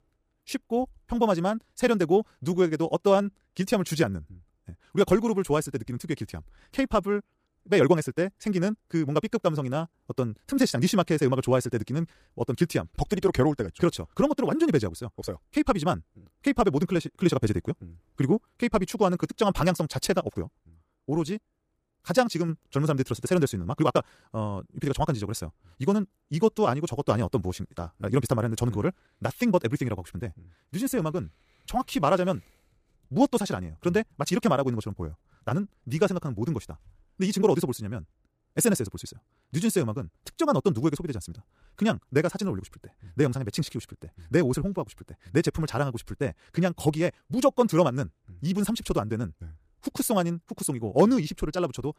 쉽고 평범하지만 세련되고, 누구에게도 어떠한 길티함을 주지 않는. 음. 우리가 걸그룹을 좋아했을 때 느끼는 특유의 길티함, K-팝을 매 열광했을 때 생기는 그 뭔가 B급 감성이나 어떤 틈새 시장 니시마켓의 음악을 좋아했을 때 느끼는 어떤 길티함, 덕들이 때로 괴로울 때가 있죠. 그렇죠. 그런 것들을 완전히 배제하고 있어요. 없어요. K-팝이지만 케이팝의 모든 클래시 셔가배제되어 있고요. 음. 그리고 케이팝이 추구하는 그 특정한 방향성 자체가 없고요. o 로지 가장 지금 젊은 사람들 들었을 때 i n g 수 있는 막 그리고 아까 t everything. n o t h i 이 g b u 아 everything. n o t h 이 n g but e v 는 r y t h i n nothing but everything. nothing but everything. 자면 무엇도 사실 아니에요. 그런데 마치 이렇게 말하고 있는 것처럼 보여요. 나는 네가 생각하는 모든 것이다. 근데이 증거를 어디서 볼수 있냐면 SNS에서 볼수 있어요. 뉴진스의 음악은 특정한 어떤 누구에게 소비되지 않습니다. 그냥 내가 사진을 올리고 싶을 때내 음. 영상에 매칭시키고 싶을 때내 음. 옷을 홍보하고 싶을 때내 음. 제품을 자랑하고 싶을 때 그냥 거기에 무조건 들어맞는 음. 2분 30초도 안 되는 네. 후크송 아닌 후크송이고 어느 20초를 잘라붙여도